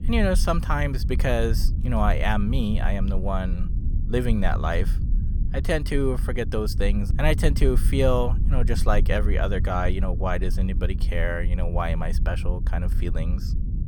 And, you know, sometimes because, you know, I am me, I am the one living that life, I tend to forget those things and I tend to feel, you know, just like every other guy. You know, why does anybody care? You know, why am I special kind of feelings?